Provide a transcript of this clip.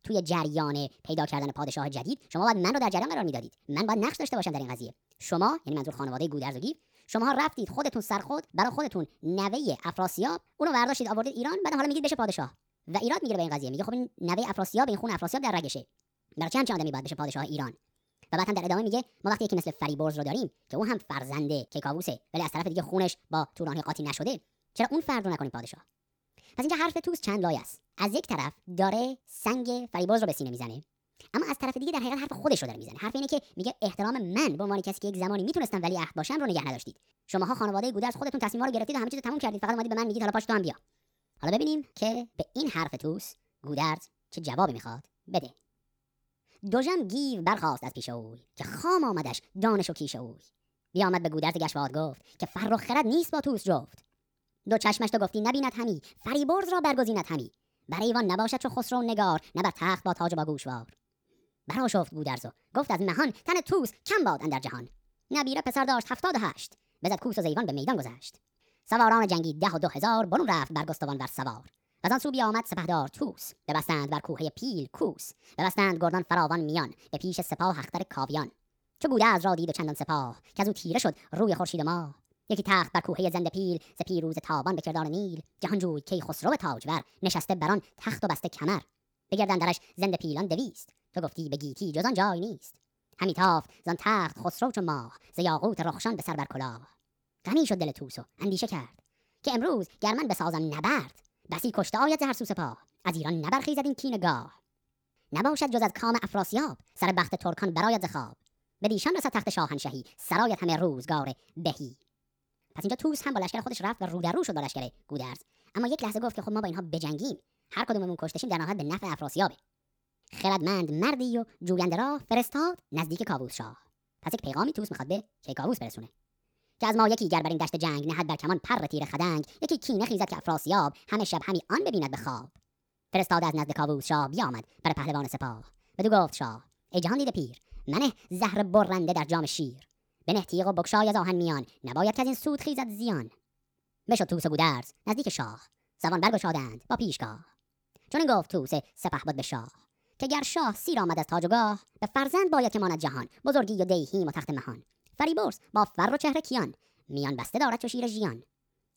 توی جریان پیدا کردن پادشاه جدید شما باید من رو در جریان قرار میدادید من باید نقش داشته باشم در این قضیه شما یعنی منظور خانواده گودرز و گیف شما رفتید خودتون سرخود برا برای خودتون نوه افراسیاب اونو ورداشتید آوردید ایران بعدم حالا میگید بشه پادشاه و ایراد میگیره به این قضیه میگه خب این نوه افراسیاب این خون افراسیاب در رگشه برای چه همچین آدمی باید بشه پادشاه ایران و بعد هم در ادامه میگه ما وقتی یکی مثل فریبرز رو داریم که اون هم فرزنده کیکاووسه ولی از طرف دیگه خونش با تورانی قاطی نشده چرا اون فرد رو نکنیم پادشاه پس اینجا حرف توس چند لایه است از یک طرف داره سنگ فریبرز رو به سینه میزنه اما از طرف دیگه در حقیقت حرف خودش رو داره میزنه حرف اینه که میگه احترام من به عنوان کسی که یک زمانی میتونستم ولی عهد باشم رو نگه نداشتید شماها خانواده گودرز خودتون تصمیم ها رو گرفتید و همه چیز رو تموم کردید فقط اومدید به من میگید حالا پاش تو هم بیا حالا ببینیم که به این حرف توس گودرز چه جوابی میخواد بده دوژم گیو برخاست از پیش اوی که خام آمدش دانش و کیش اوی بیامد به گودرز گشواد گفت که فر و خرد نیست با توس جفت دو چشمش تو گفتی نبیند همی فری برز را برگزیند همی بر ایوان نباشد چو خسرو نگار نه بر تخت با تاج و با گوشوار برا شفت گودرز گفت از مهان تن توس کم باد اندر جهان نبیره پسر داشت هفتاد و هشت بزد کوس و زیوان به میدان گذشت سواران جنگی ده و دو هزار برون رفت بر گستوان ور سوار و از آن سو آمد سپهدار توس ببستند بر کوه پیل کوس ببستند گردان فراوان میان به پیش سپاه اختر کاویان چو گوده از را دید و چندان سپاه که از او تیره شد روی خورشید ما یکی تخت بر کوهه زنده پیل ز پیروز تابان به کردار نیل جهانجوی کی خسرو تاجور نشسته بران تخت و بسته کمر بگردن درش زنده پیلان دویست تو گفتی به گیتی جزان جای نیست همی تافت زان تخت خسرو چو ماه ز یاقوت رخشان به سر بر کلاه غمی شد دل توس و اندیشه کرد که امروز گرمن بسازم نبرد بسی کشته آید هر سوس پا از ایران نبرخیزد این کینگاه گاه نباشد جز از کام افراسیاب سر بخت ترکان براید خواب به دیشان رسد تخت شاهنشهی سرایت همه روزگار بهی پس اینجا توس هم با لشکر خودش رفت و رو رو شد با لشکر گودرز اما یک لحظه گفت که خب ما با اینها بجنگیم هر کدوممون کشتشیم در نهایت به نفع افراسیابه خردمند مردی و جوینده را فرستاد نزدیک کاووس شاه پس یک پیغامی توس میخواد به که کاووس برسونه که از ما یکی گر بر این دشت جنگ نهد بر کمان پر تیر خدنگ یکی کینه خیزد که افراسیاب همه شب همی آن ببیند به خواب فرستاده از نزد کاووس شاه بیامد بر پهلوان سپاه به دو گفت شاه ای جهان دیده پیر منه زهر برنده در جام شیر به نهتیق و بکشای از آهن میان نباید که از این سود خیزد زیان بشد توس و گودرز نزدیک شاه زوان برگشادند با پیشگاه چون این گفت توسه سپه به شاه که گر شاه سیر آمد از تاج و گاه به فرزند باید که ماند جهان بزرگی و دیهیم و تخت مهان فریبرس با فر و چهره کیان میان بسته دارد چو شیر جیان